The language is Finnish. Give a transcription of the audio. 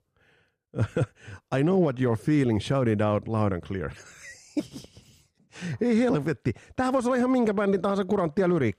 I know what you're feeling, shout it out loud and clear. ei helvetti. Tää voisi olla ihan minkä bändin tahansa kuranttia